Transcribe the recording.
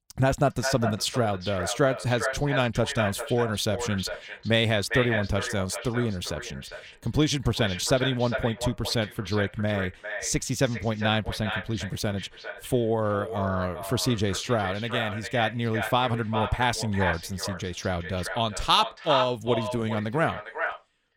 that's not the, something that Stroud does. Stroud has 29 touchdowns, four interceptions. May has 31 touchdowns, three interceptions. Completion percentage, 71.2% for Drake May, 67.9% completion percentage for uh, for C.J. Stroud. And again, he's got nearly 500 more passing yards than C.J. Stroud does on top of what he's doing on the ground.